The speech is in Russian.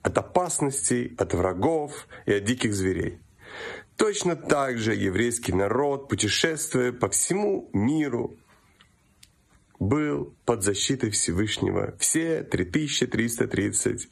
от опасностей, от врагов и от диких зверей. Точно так же еврейский народ, путешествуя по всему миру, был под защитой Всевышнего все 3330